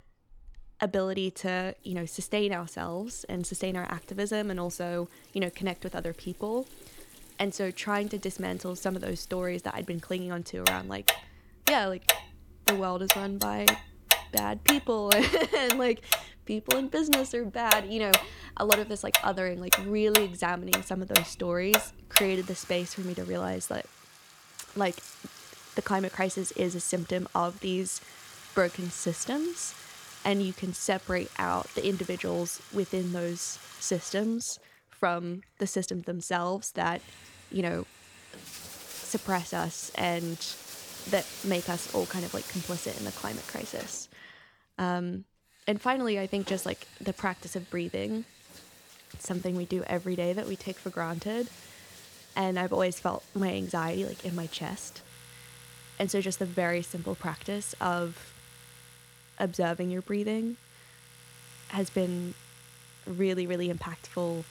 ability to, you know, sustain ourselves and sustain our activism and also, you know, connect with other people. And so trying to dismantle some of those stories that I'd been clinging on to around, like, yeah, like, the world is run by bad people and like people in business are bad you know a lot of this like othering like really examining some of those stories created the space for me to realize that like the climate crisis is a symptom of these broken systems and you can separate out the individuals within those systems from the systems themselves that you know suppress us and that make us all kind of like complicit in the climate crisis um and finally i think just like the practice of breathing it's something we do every day that we take for granted and i've always felt my anxiety like in my chest and so just the very simple practice of observing your breathing has been really really impactful